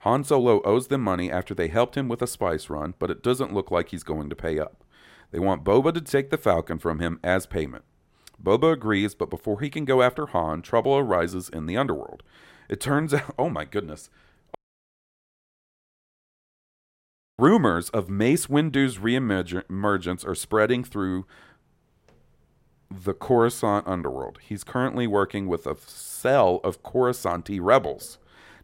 Han Solo owes them money after they helped him with a spice run, but it doesn't look like he's going to pay up. They want Boba to take the Falcon from him as payment. Boba agrees, but before he can go after Han, trouble arises in the underworld. It turns out, oh my goodness. rumors of Mace Windu's reemergence are spreading through the Coruscant underworld. He's currently working with a cell of Coruscanti rebels